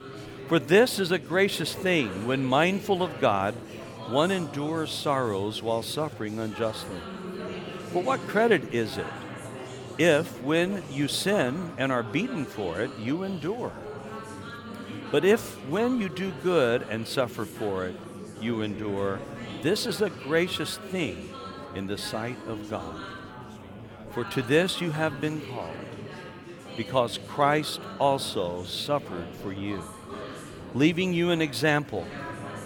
For this is a gracious thing when mindful of God, one endures sorrows while suffering unjustly. For what credit is it if, when you sin and are beaten for it, you endure? But if when you do good and suffer for it, you endure, this is a gracious thing in the sight of God. For to this you have been called, because Christ also suffered for you, leaving you an example,